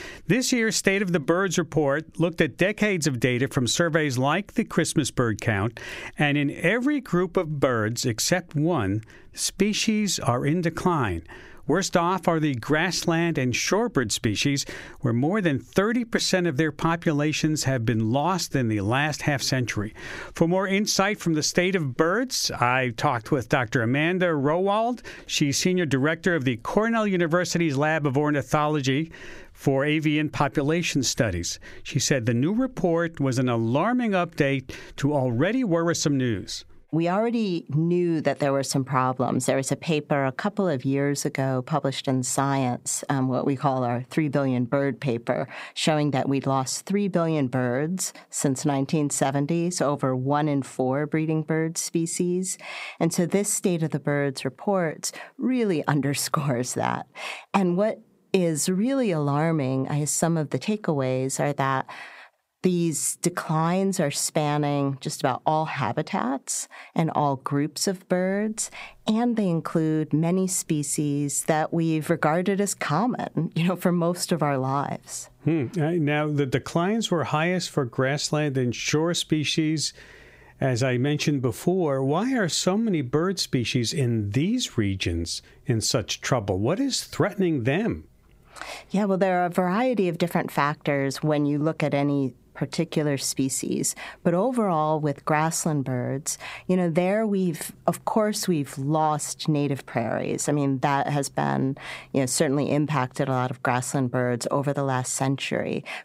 This year's State of the Birds report looked at decades of data from surveys like the Christmas Bird Count, and in every group of birds except one, species are in decline. Worst off are the grassland and shorebird species where more than 30% of their populations have been lost in the last half century. For more insight from the state of birds I talked with Dr. Amanda Rowald, she's senior director of the Cornell University's Lab of Ornithology for avian population studies. She said the new report was an alarming update to already worrisome news we already knew that there were some problems there was a paper a couple of years ago published in science um, what we call our 3 billion bird paper showing that we'd lost 3 billion birds since 1970s so over 1 in 4 breeding bird species and so this state of the birds report really underscores that and what is really alarming is some of the takeaways are that these declines are spanning just about all habitats and all groups of birds, and they include many species that we've regarded as common, you know, for most of our lives. Hmm. Now the declines were highest for grassland and shore species. As I mentioned before, why are so many bird species in these regions in such trouble? What is threatening them? Yeah, well, there are a variety of different factors when you look at any Particular species. But overall, with grassland birds, you know, there we've, of course, we've lost native prairies. I mean, that has been, you know, certainly impacted a lot of grassland birds over the last century.